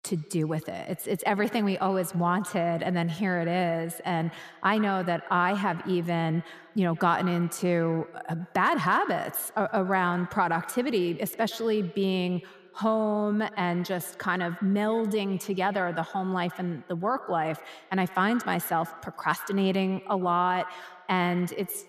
to do with it it's, it's everything we always wanted and then here it is and i know that i have even you know gotten into uh, bad habits a- around productivity especially being home and just kind of melding together the home life and the work life and i find myself procrastinating a lot and it's